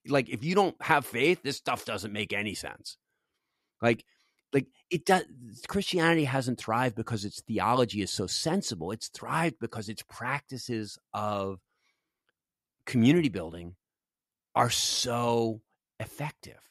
like if you don't have faith, this stuff doesn't make any sense. Like. Like it does, Christianity hasn't thrived because its theology is so sensible. It's thrived because its practices of community building are so effective,